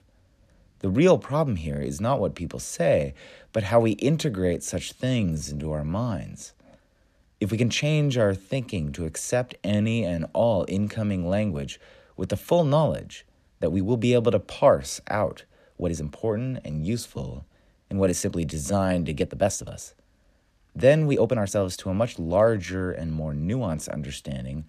The real problem here is not what people say, but how we integrate such things into our minds. If we can change our thinking to accept any and all incoming language with the full knowledge that we will be able to parse out what is important and useful and what is simply designed to get the best of us, then we open ourselves to a much larger and more nuanced understanding